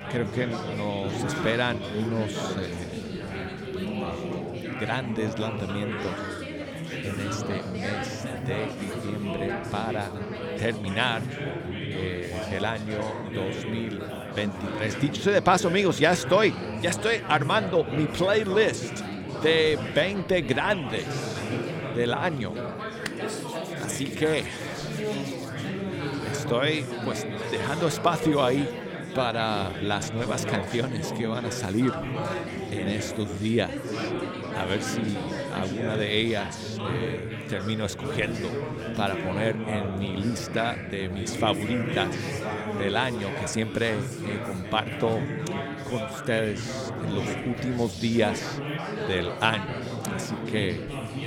creo que nos esperan unos eh, eh, grandes lanzamientos en este mes de diciembre para terminar eh, el año 2023. Dicho de paso, amigos, ya estoy, ya estoy armando mi playlist de veinte grandes. Del año. Así que estoy pues dejando espacio ahí para las nuevas canciones que van a salir en estos días. A ver si alguna de ellas eh, termino escogiendo para poner en mi lista de mis favoritas del año que siempre eh, comparto con ustedes en los últimos días del año. Así que